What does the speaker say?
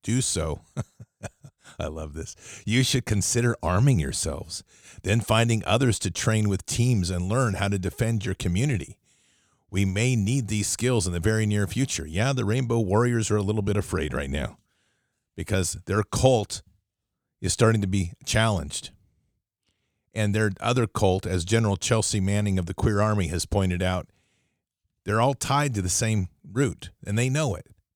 do so, I love this. You should consider arming yourselves, then finding others to train with teams and learn how to defend your community. We may need these skills in the very near future. Yeah, the Rainbow Warriors are a little bit afraid right now because their cult is starting to be challenged. And their other cult, as General Chelsea Manning of the Queer Army has pointed out, they're all tied to the same root, and they know it.